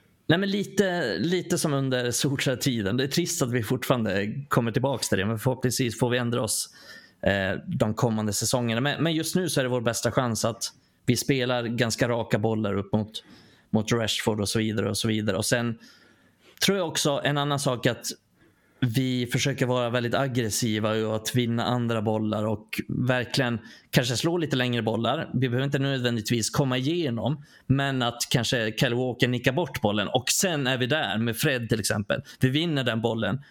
Nej, men lite, lite som under sortsa tiden. Det är trist att vi fortfarande kommer tillbaka till det, men förhoppningsvis får vi ändra oss eh, de kommande säsongerna. Men, men just nu så är det vår bästa chans att vi spelar ganska raka bollar upp mot mot Rashford och så vidare och så vidare. Och sen tror jag också en annan sak att vi försöker vara väldigt aggressiva och att vinna andra bollar och verkligen kanske slå lite längre bollar. Vi behöver inte nödvändigtvis komma igenom. Men att kanske Kelly Walker nickar bort bollen och sen är vi där med Fred till exempel. Vi vinner den bollen,